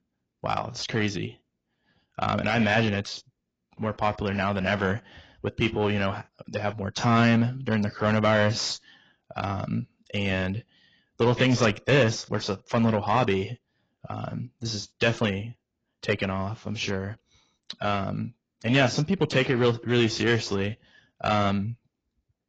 Wow, that's crazy, um, and I imagine it's more popular now than ever. With people, you know, they have more time during the coronavirus, um, and little things like this, where it's a fun little hobby. Um, this is definitely taken off, I'm sure. Um, and yeah, some people take it real, really seriously. Um,